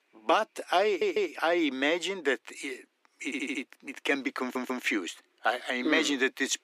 but i I imagine that it it, it can be confused. I imagine hmm. that it's